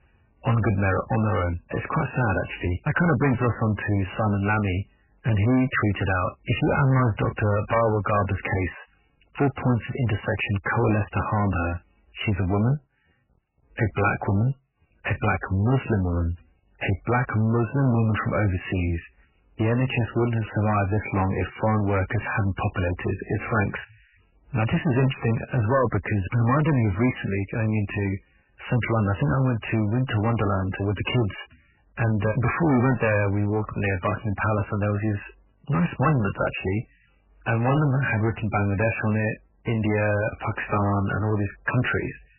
on good merit on their own? it's quite sad, actually. that kind of brings us on to simon lamy. And he tweeted out, if you analyze Dr. Barwa Garba's case, four points of intersection coalesce to harm her. She's a woman, a black woman, a black Muslim woman, a black Muslim woman from overseas. The NHS wouldn't have survived this long if foreign workers hadn't populated its ranks. Now this is interesting as well because it reminded me of recently going into Central London. I think I went to Winter Wonderland with the kids. And uh, before we went there, we walked near Buckingham Palace, and there was these nice monuments actually. And one of them had written Bangladesh on it, India, Pakistan, and all these countries.